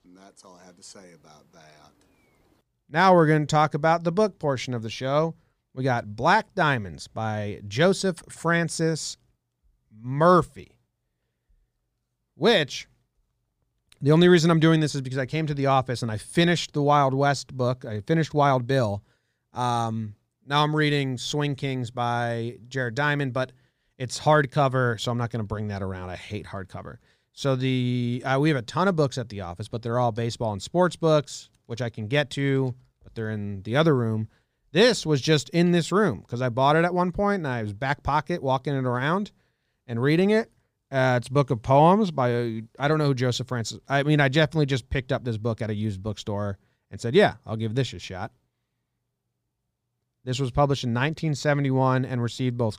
That's all I had to say about that. Now we're going to talk about the book portion of the show. We got Black Diamonds by Joseph Francis Murphy. Which the only reason i'm doing this is because i came to the office and i finished the wild west book i finished wild bill um, now i'm reading swing kings by jared diamond but it's hardcover so i'm not going to bring that around i hate hardcover so the uh, we have a ton of books at the office but they're all baseball and sports books which i can get to but they're in the other room this was just in this room because i bought it at one point and i was back pocket walking it around and reading it uh, it's book of poems by uh, i don't know who joseph francis i mean i definitely just picked up this book at a used bookstore and said yeah i'll give this a shot this was published in 1971 and received both